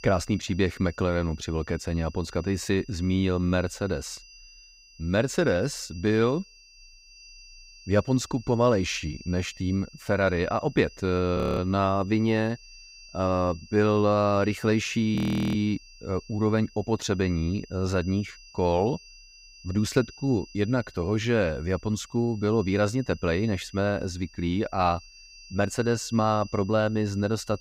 Krásný příběh McLarenu při velké ceně Japonska. Ty si zmínil Mercedes. Mercedes byl v Japonsku pomalejší než tým Ferrari a opět na vině byl rychlejší úroveň opotřebení zadních kol v důsledku jednak toho, že v Japonsku bylo výrazně teplej než jsme zvyklí a Mercedes má problémy s